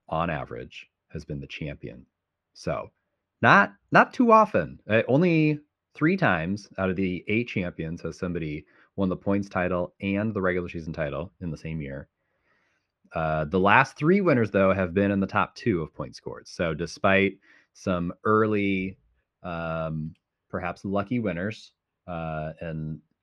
on average has been the champion. So not not too often. Uh, only three times out of the eight champions has somebody. Won the points title and the regular season title in the same year. Uh, the last three winners, though, have been in the top two of point scores. So, despite some early, um, perhaps lucky winners, uh, and